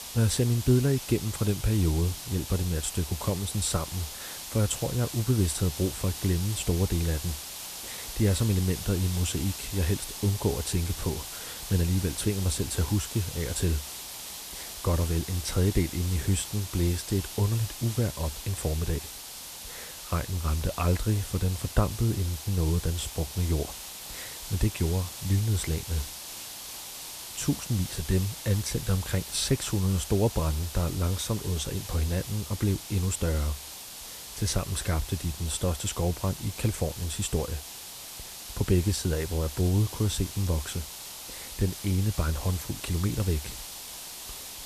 Når jeg ser mine billeder igennem fra den periode, hjælper det med at stykke hukommelsen sammen, for jeg tror, jeg ubevidst havde brug for at glemme en stor del af den. De er som elementer i en mosaik, jeg helst undgår at tænke på, men alligevel tvinger mig selv til at huske af og til. Godt og vel en tredjedel inde i høsten blæste et underligt uvær op en formiddag. Regnen ramte aldrig, for den fordampede inden den nåede den sprukne jord. Men det gjorde lynnedslagene tusindvis af dem antændte omkring 600 store brænde, der langsomt åd sig ind på hinanden og blev endnu større. Tilsammen skabte de den største skovbrand i Kaliforniens historie. På begge sider af, hvor jeg boede, kunne jeg se dem vokse. Den ene bare en håndfuld kilometer væk.